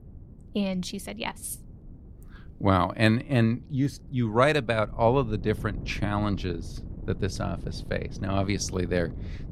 And she said, "Yes." Wow, and and you you write about all of the different challenges that this office faced. Now, obviously, they're